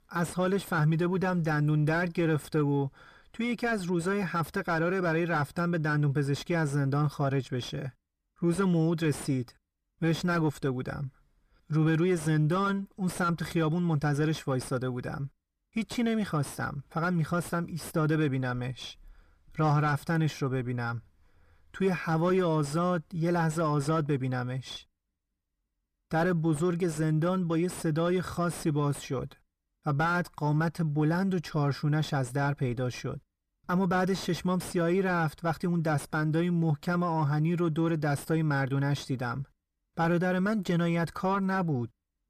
از حالش فهمیده بودم دندون درد گرفته و توی یکی از روزای هفته قراره برای رفتن به دندون پزشکی از زندان خارج بشه. روز موعود رسید. بهش نگفته بودم. روبروی زندان اون سمت خیابون منتظرش وایستاده بودم. هیچی نمیخواستم. فقط میخواستم ایستاده ببینمش. راه رفتنش رو ببینم. توی هوای آزاد یه لحظه آزاد ببینمش. در بزرگ زندان با یه صدای خاصی باز شد. و بعد قامت بلند و چارشونش از در پیدا شد. اما بعدش ششمام سیایی رفت وقتی اون دستبندای محکم و آهنی رو دور دستای مردونش دیدم. برادر من جنایتکار نبود